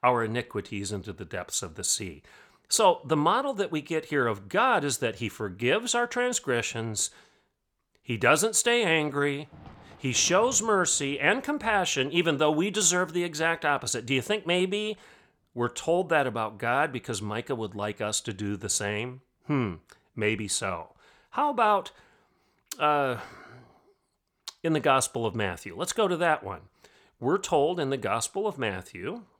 our iniquities into the depths of the sea. So, the model that we get here of God is that He forgives our transgressions, He doesn't stay angry, He shows mercy and compassion, even though we deserve the exact opposite. Do you think maybe we're told that about God because Micah would like us to do the same? Hmm, maybe so. How about uh, in the Gospel of Matthew? Let's go to that one. We're told in the Gospel of Matthew